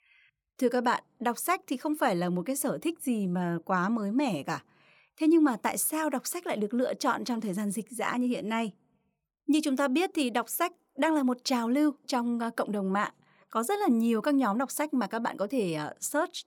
Thưa các bạn, đọc sách thì không phải là một cái sở thích gì mà quá mới mẻ cả. Thế nhưng mà tại sao đọc sách lại được lựa chọn trong thời gian dịch dã như hiện nay? Như chúng ta biết thì đọc sách đang là một trào lưu trong cộng đồng mạng, có rất là nhiều các nhóm đọc sách mà các bạn có thể search